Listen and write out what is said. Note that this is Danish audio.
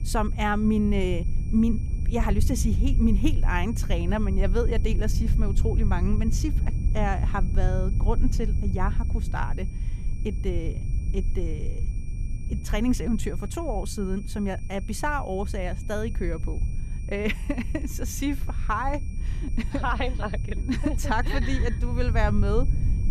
som er min, øh, min Jeg har lyst til at sige he, min helt egen træner, men jeg ved, at jeg deler Sif med utrolig mange. Men Sif er, er, har været grunden til, at jeg har kunne starte et øh, et øh, et træningseventyr for to år siden, som jeg af bizarre årsager stadig kører på. så Sif, hej, hej tak fordi at du vil være med